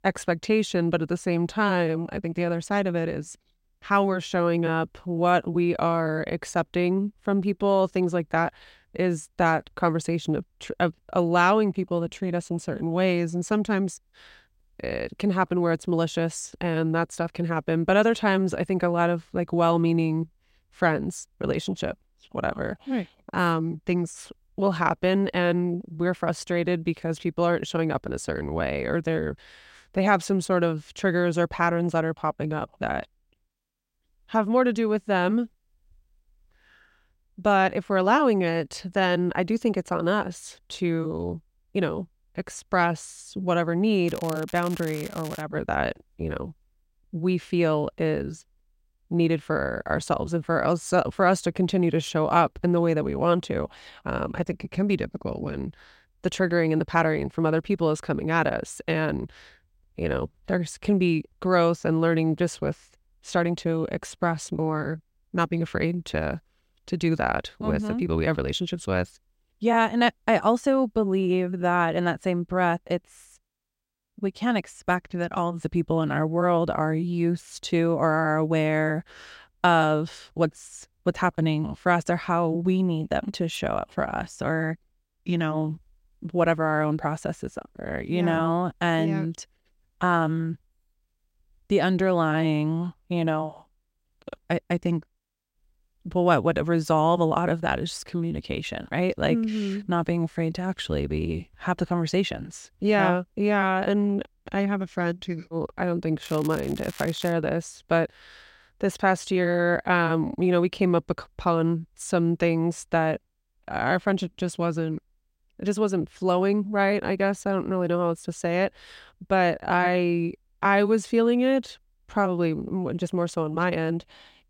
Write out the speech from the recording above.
expectation but at the same time i think the other side of it is how we're showing up what we are accepting from people things like that is that conversation of, tr- of allowing people to treat us in certain ways and sometimes it can happen where it's malicious and that stuff can happen but other times i think a lot of like well-meaning friends relationship Whatever right. um things will happen, and we're frustrated because people aren't showing up in a certain way or they're they have some sort of triggers or patterns that are popping up that have more to do with them. But if we're allowing it, then I do think it's on us to, you know, express whatever need or boundary or whatever that, you know we feel is. Needed for ourselves and for us uh, for us to continue to show up in the way that we want to. Um, I think it can be difficult when the triggering and the patterning from other people is coming at us, and you know there can be growth and learning just with starting to express more, not being afraid to to do that mm-hmm. with the people we have relationships with. Yeah, and I I also believe that in that same breath, it's. We can't expect that all of the people in our world are used to or are aware of what's what's happening for us or how we need them to show up for us or, you know, whatever our own processes are, you yeah. know? And yeah. um the underlying, you know, I, I think but what would resolve a lot of that is just communication, right? Like mm-hmm. not being afraid to actually be have the conversations. Yeah, yeah. Yeah. And I have a friend who I don't think she'll mind if I share this, but this past year, um, you know, we came up upon some things that our friendship just wasn't it just wasn't flowing right, I guess. I don't really know how else to say it. But I I was feeling it, probably just more so on my end.